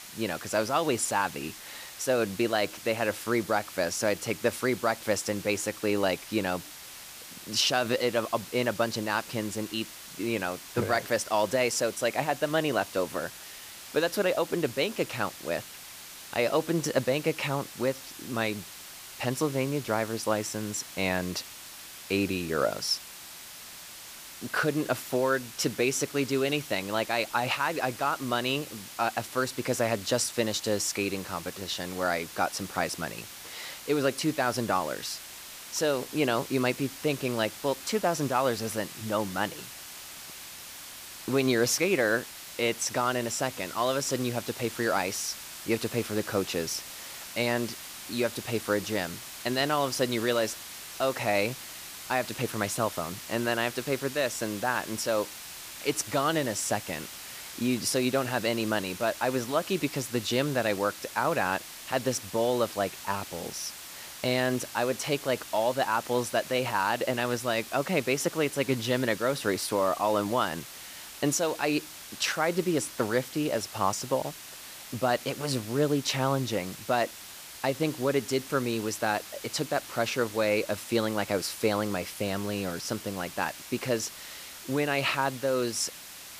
you know, because I was always savvy. So it'd be like they had a free breakfast. So I'd take the free breakfast and basically, like, you know, shove it in a, in a bunch of napkins and eat, you know, the right. breakfast all day. So it's like I had the money left over. But that's what I opened a bank account with. I opened a bank account with my. Pennsylvania driver's license and 80 euros. Couldn't afford to basically do anything. Like I I had I got money uh, at first because I had just finished a skating competition where I got some prize money. It was like $2,000. So, you know, you might be thinking like, "Well, $2,000 isn't no money." When you're a skater, it's gone in a second. All of a sudden you have to pay for your ice. You have to pay for the coaches. And you have to pay for a gym and then all of a sudden you realize okay i have to pay for my cell phone and then i have to pay for this and that and so it's gone in a second you so you don't have any money but i was lucky because the gym that i worked out at had this bowl of like apples and i would take like all the apples that they had and i was like okay basically it's like a gym and a grocery store all in one and so i tried to be as thrifty as possible but it was really challenging but I think what it did for me was that it took that pressure of way of feeling like I was failing my family or something like that. Because when I had those